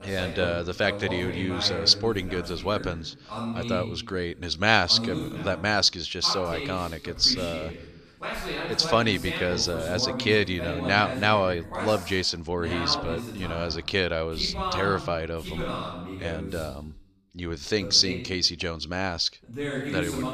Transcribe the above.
and uh, the fact that he would use uh, sporting goods as weapons i thought was great and his mask that mask is just so iconic it's uh it's funny because uh, as a kid, you know, now now I love Jason Voorhees, but you know, as a kid, I was terrified of him. And um, you would think seeing Casey Jones' mask that it would,